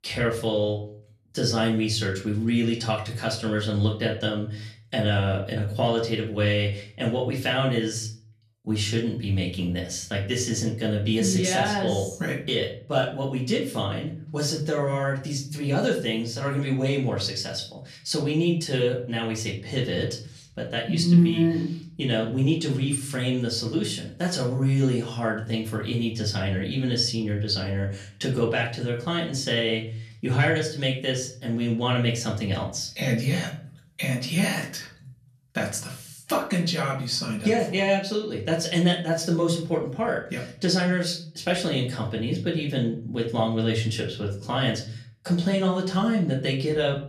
careful design research. We really talked to customers and looked at them in a in a qualitative way, and what we found is we shouldn't be making this. Like, this isn't going to be a successful yes. it. But what we did find was that there are these three other things that are going to be way more successful. So we need to now we say pivot, but that used mm. to be, you know, we need to reframe the solution. That's a really hard thing for any designer, even a senior designer, to go back to their client and say, You hired us to make this and we want to make something else. And yet, and yet, that's the f- Fucking job you signed up yeah, for. Yeah, yeah, absolutely. That's and that, that's the most important part. Yep. Designers, especially in companies, but even with long relationships with clients, complain all the time that they get a